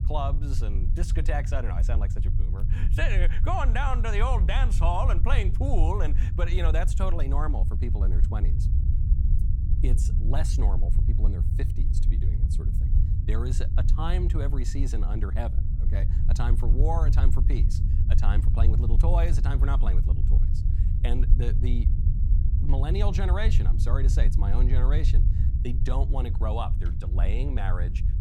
Clubs and discotheques, I don't know, I sound like such a boomer. Going down to the old dance hall and playing pool, and but you know, that's totally normal for people in their 20s. It's less normal for people in their 50s to be doing that sort of thing. There is a time to every season under heaven, okay? A time for war, a time for peace, a time for playing with little toys, a time for not playing with little toys. And the the millennial generation, I'm sorry to say, it's my own generation they don't want to grow up they're delaying marriage